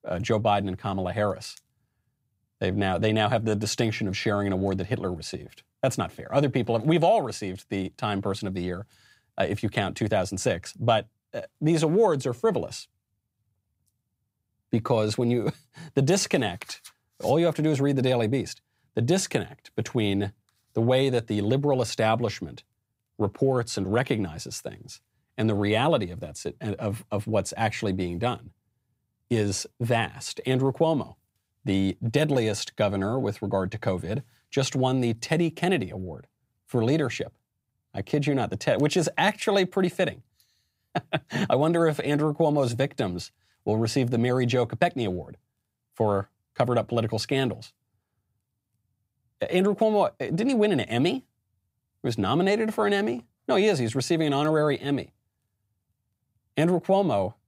joe biden and kamala harris. They've now, they now have the distinction of sharing an award that hitler received. that's not fair. other people, have, we've all received the time person of the year, uh, if you count 2006. but uh, these awards are frivolous. Because when you the disconnect, all you have to do is read the Daily Beast. The disconnect between the way that the liberal establishment reports and recognizes things and the reality of that of, of what's actually being done is vast. Andrew Cuomo, the deadliest governor with regard to COVID, just won the Teddy Kennedy Award for leadership. I kid you not, the Ted, which is actually pretty fitting. I wonder if Andrew Cuomo's victims will receive the mary jo kopechne award for covered up political scandals. andrew cuomo, didn't he win an emmy? he was nominated for an emmy. no, he is. he's receiving an honorary emmy. andrew cuomo,